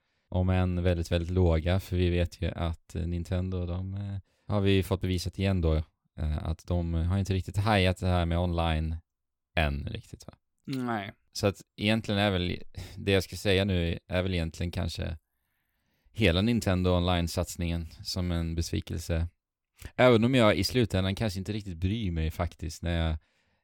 Om än väldigt, väldigt låga, för vi vet ju att Nintendo, de har vi fått bevisat igen då. Att de har inte riktigt hajat det här med online än riktigt va. Nej. Så att egentligen är väl, det jag ska säga nu är väl egentligen kanske hela Nintendo online-satsningen som en besvikelse. Även om jag i slutändan kanske inte riktigt bryr mig faktiskt när jag